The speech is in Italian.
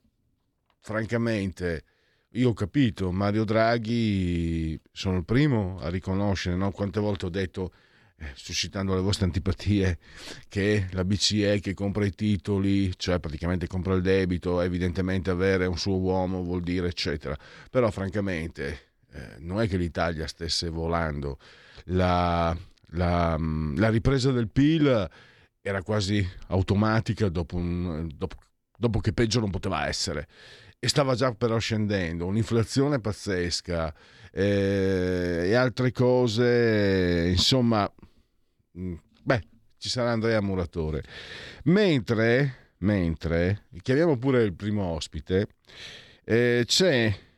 eh, francamente, io ho capito. Mario Draghi, sono il primo a riconoscere. No? Quante volte ho detto suscitando le vostre antipatie che la BCE che compra i titoli cioè praticamente compra il debito evidentemente avere un suo uomo vuol dire eccetera però francamente eh, non è che l'Italia stesse volando la, la, la ripresa del PIL era quasi automatica dopo, un, dopo, dopo che peggio non poteva essere e stava già però scendendo un'inflazione pazzesca eh, e altre cose eh, insomma Beh, ci sarà Andrea Muratore. Mentre, mentre, chiamiamo pure il primo ospite, eh, c'è